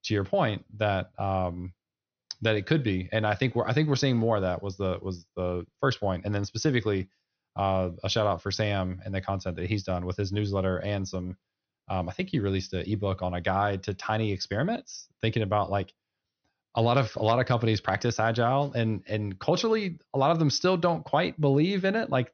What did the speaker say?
To your point that um, that it could be, and I think we're I think we're seeing more of that was the was the first point. And then specifically, uh, a shout out for Sam and the content that he's done with his newsletter and some. Um, I think you released an ebook on a guide to tiny experiments thinking about like a lot of, a lot of companies practice agile and, and culturally a lot of them still don't quite believe in it. Like